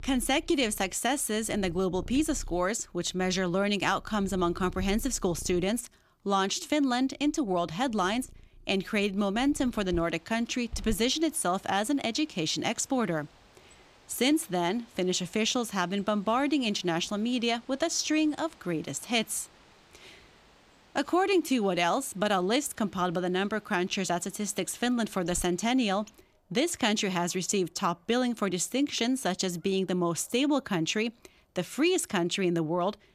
Consecutive successes in the global PISA scores, which measure learning outcomes among comprehensive school students, launched Finland into world headlines and created momentum for the Nordic country to position itself as an education exporter. Since then, Finnish officials have been bombarding international media with a string of greatest hits. According to what else but a list compiled by the number crunchers at Statistics Finland for the centennial, this country has received top billing for distinctions such as being the most stable country, the freest country in the world,